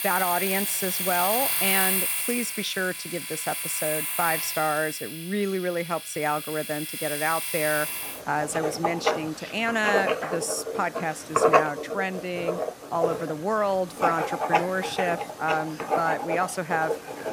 That audience as well, and please be sure to give this episode five stars. It really, really helps the algorithm to get it out there. Uh, as I was mentioning to Anna, this podcast is now trending all over the world for entrepreneurship. Um, but we also have